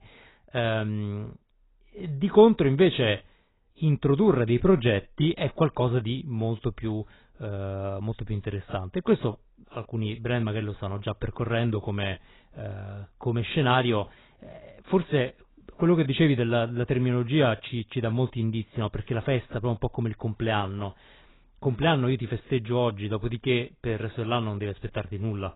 di contro invece. Introdurre dei progetti è qualcosa di molto più, eh, molto più interessante e questo alcuni brand magari lo stanno già percorrendo come, eh, come scenario. Eh, forse quello che dicevi della terminologia ci, ci dà molti indizi no? perché la festa è proprio un po' come il compleanno. Compleanno io ti festeggio oggi, dopodiché per il resto dell'anno non devi aspettarti nulla